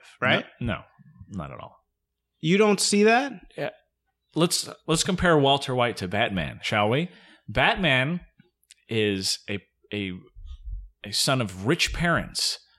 right? Nope. No, not at all. You don't see that. Yeah. Let's let's compare Walter White to Batman, shall we? Batman. Is a, a, a son of rich parents